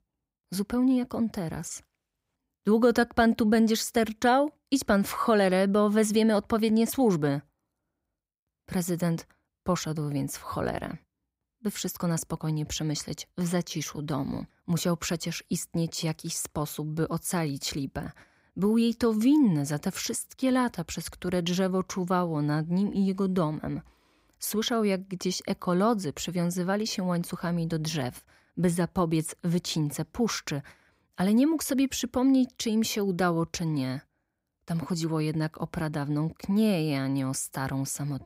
zupełnie jak on teraz. Długo tak pan tu będziesz sterczał? Idź pan w cholerę, bo wezwiemy odpowiednie służby. Prezydent poszedł więc w cholerę, by wszystko na spokojnie przemyśleć w zaciszu domu. Musiał przecież istnieć jakiś sposób, by ocalić Lipę. Był jej to winny za te wszystkie lata, przez które drzewo czuwało nad nim i jego domem. Słyszał, jak gdzieś ekolodzy przywiązywali się łańcuchami do drzew, by zapobiec wycince puszczy, ale nie mógł sobie przypomnieć, czy im się udało, czy nie. Tam chodziło jednak o pradawną knieję, a nie o starą,